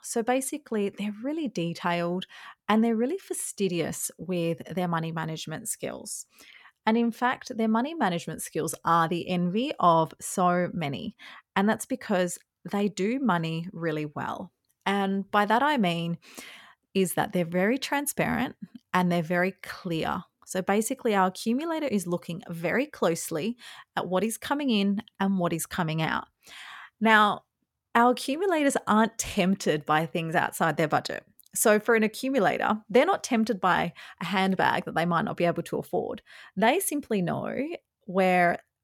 So basically, they're really detailed and they're really fastidious with their money management skills. And in fact, their money management skills are the envy of so many. And that's because they do money really well. And by that I mean is that they're very transparent and they're very clear. So basically, our accumulator is looking very closely at what is coming in and what is coming out. Now, our accumulators aren't tempted by things outside their budget. So for an accumulator, they're not tempted by a handbag that they might not be able to afford. They simply know where.